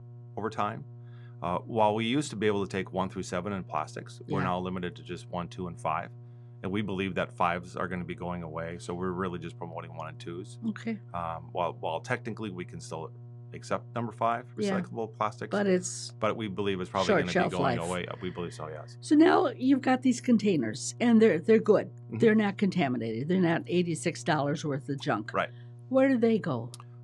over time. Uh, while we used to be able to take one through seven in plastics, yeah. we're now limited to just one, two, and five. And we believe that fives are gonna be going away. So we're really just promoting one and twos. Okay. Um, while while technically we can still accept number five recyclable yeah. plastics. But it's but we believe it's probably gonna be going life. away. We believe so, yes. So now you've got these containers and they're they're good. Mm-hmm. They're not contaminated, they're not eighty six dollars worth of junk. Right. Where do they go?